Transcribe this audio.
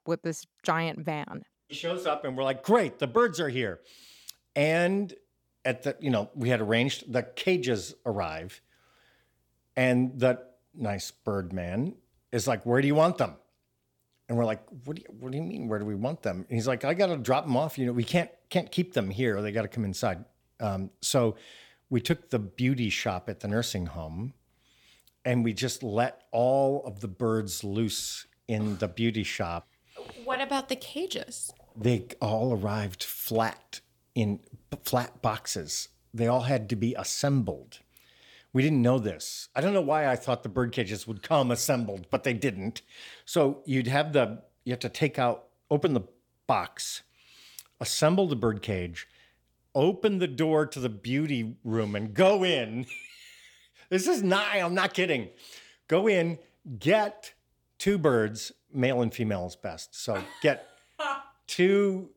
with this giant van he shows up and we're like great the birds are here and at the you know we had arranged the cages arrive and that nice bird man is like where do you want them and we're like what do you what do you mean where do we want them And he's like i got to drop them off you know we can't can't keep them here they got to come inside um, so, we took the beauty shop at the nursing home, and we just let all of the birds loose in the beauty shop. What about the cages? They all arrived flat in b- flat boxes. They all had to be assembled. We didn't know this. I don't know why I thought the bird cages would come assembled, but they didn't. So you'd have the you have to take out, open the box, assemble the bird cage open the door to the beauty room and go in this is not i'm not kidding go in get two birds male and female is best so get two